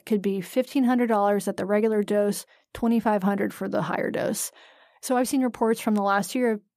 could be $1500 at the regular dose $2500 for the higher dose so i've seen reports from the last year of